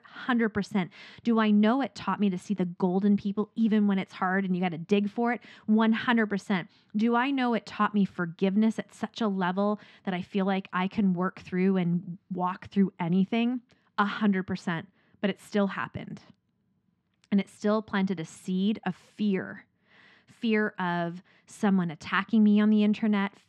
100%. Do I know it taught me to see the golden people even when it's hard and you got to dig for it? 100%. Do I know it taught me forgiveness at such a level that I feel like I can work through and walk through anything? 100%. But it still happened. And it still planted a seed of fear. Fear of someone attacking me on the internet,